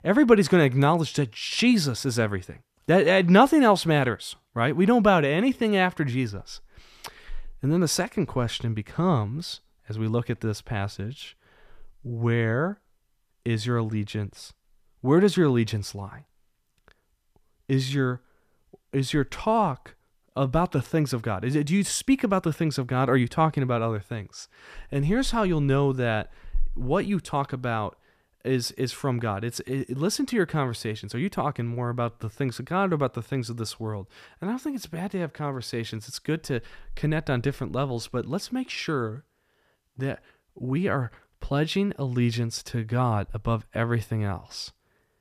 everybody's going to acknowledge that Jesus is everything. That, that nothing else matters right we don't bow to anything after jesus and then the second question becomes as we look at this passage where is your allegiance where does your allegiance lie is your is your talk about the things of god is it, do you speak about the things of god or are you talking about other things and here's how you'll know that what you talk about is, is from god it's it, listen to your conversations are you talking more about the things of god or about the things of this world and i don't think it's bad to have conversations it's good to connect on different levels but let's make sure that we are pledging allegiance to god above everything else